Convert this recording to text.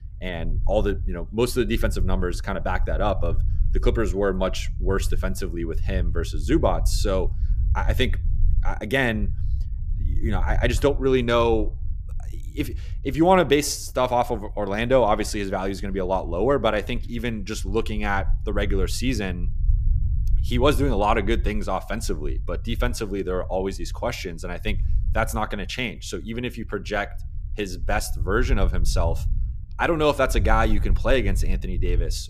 and all the you know most of the defensive numbers kind of back that up of the clippers were much worse defensively with him versus zubats so i think again you know i, I just don't really know if, if you want to base stuff off of Orlando, obviously his value is going to be a lot lower. But I think even just looking at the regular season, he was doing a lot of good things offensively. But defensively, there are always these questions. And I think that's not going to change. So even if you project his best version of himself, I don't know if that's a guy you can play against Anthony Davis